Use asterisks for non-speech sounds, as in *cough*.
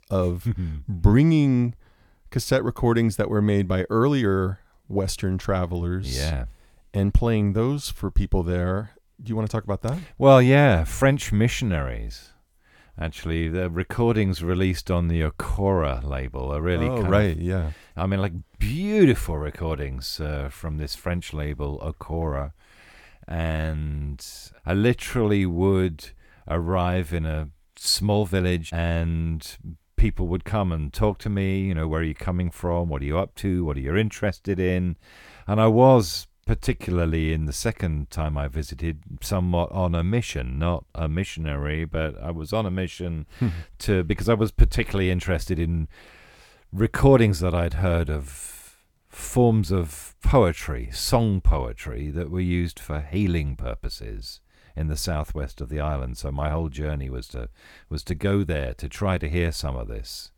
of mm-hmm. bringing cassette recordings that were made by earlier Western travelers, yeah, and playing those for people there. Do you want to talk about that? Well, yeah, French missionaries actually. The recordings released on the Okora label are really oh, great, right. yeah. I mean, like, beautiful recordings uh, from this French label, Okora. And I literally would arrive in a small village and People would come and talk to me, you know, where are you coming from? What are you up to? What are you interested in? And I was particularly in the second time I visited, somewhat on a mission, not a missionary, but I was on a mission *laughs* to because I was particularly interested in recordings that I'd heard of forms of poetry, song poetry that were used for healing purposes. In the southwest of the island. So, my whole journey was to was to go there to try to hear some of this.